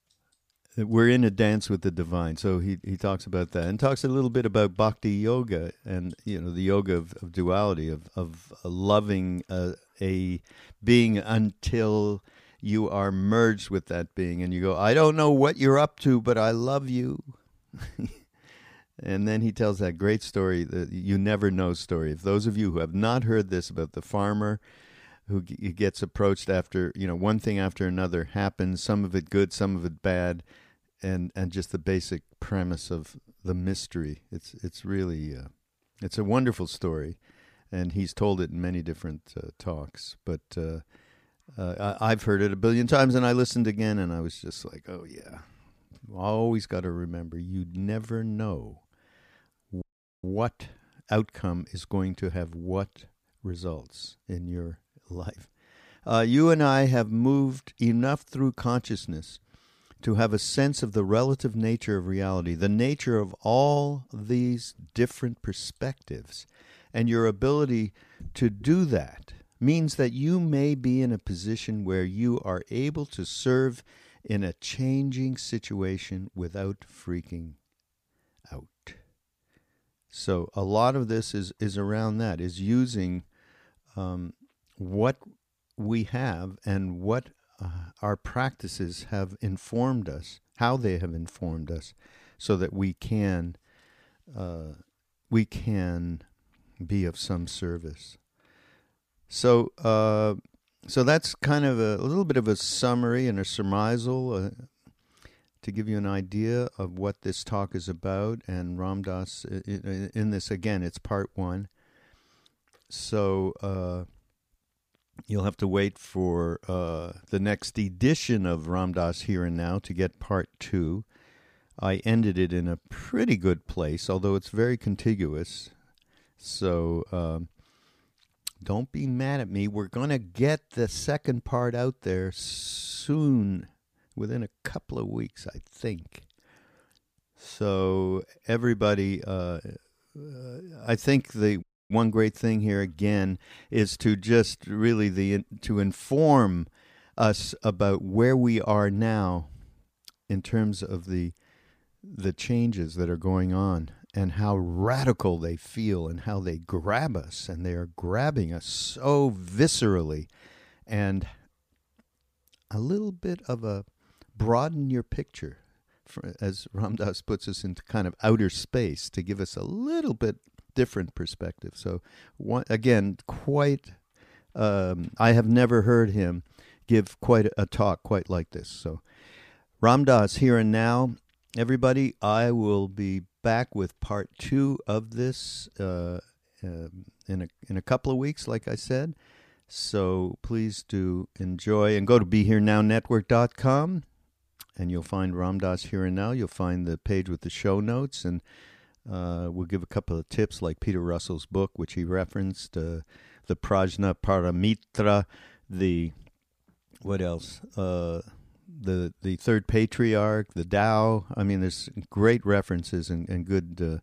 We're in a dance with the divine, so he, he talks about that and talks a little bit about bhakti yoga and you know the yoga of, of duality of of a loving a, a being until you are merged with that being and you go I don't know what you're up to but I love you, and then he tells that great story that you never know story. If those of you who have not heard this about the farmer, who gets approached after you know one thing after another happens, some of it good, some of it bad. And, and just the basic premise of the mystery. It's it's really uh, it's a wonderful story, and he's told it in many different uh, talks. But uh, uh, I've heard it a billion times, and I listened again, and I was just like, oh yeah. Always got to remember, you never know what outcome is going to have what results in your life. Uh, you and I have moved enough through consciousness. To have a sense of the relative nature of reality, the nature of all these different perspectives, and your ability to do that means that you may be in a position where you are able to serve in a changing situation without freaking out. So, a lot of this is, is around that, is using um, what we have and what. Uh, our practices have informed us how they have informed us, so that we can, uh, we can, be of some service. So, uh, so that's kind of a, a little bit of a summary and a surmisal uh, to give you an idea of what this talk is about. And Ramdas, in this again, it's part one. So. Uh, You'll have to wait for uh, the next edition of Ramdas Here and Now to get part two. I ended it in a pretty good place, although it's very contiguous. So uh, don't be mad at me. We're going to get the second part out there soon, within a couple of weeks, I think. So everybody. Uh, i think the one great thing here again is to just really the, to inform us about where we are now in terms of the the changes that are going on and how radical they feel and how they grab us and they are grabbing us so viscerally and a little bit of a broaden your picture as Ramdas puts us into kind of outer space to give us a little bit different perspective. So, one, again, quite, um, I have never heard him give quite a, a talk quite like this. So, Ramdas, here and now, everybody. I will be back with part two of this uh, uh, in, a, in a couple of weeks, like I said. So, please do enjoy and go to beherenownetwork.com. And you'll find Ramdas here and now. You'll find the page with the show notes, and uh, we'll give a couple of tips, like Peter Russell's book, which he referenced, uh, the Prajna Paramitra, the what else, uh, the the third patriarch, the Tao. I mean, there's great references and, and good uh,